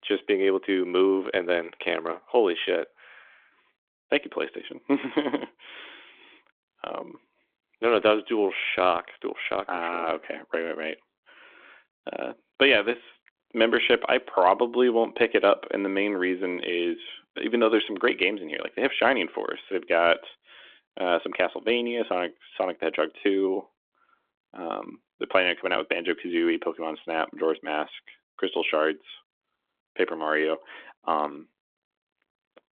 Just being able to move and then camera. Holy shit! Thank you, PlayStation. um, no, no, that was Dual Shock. Dual Shock. Uh, okay, right, right, right. Uh, but yeah, this membership I probably won't pick it up. And the main reason is, even though there's some great games in here, like they have Shining Force, they've got uh, some Castlevania, Sonic, Sonic the Hedgehog Two. Um, they're planning on coming out with Banjo Kazooie, Pokemon Snap, Majora's Mask, Crystal Shards. Paper Mario. Um,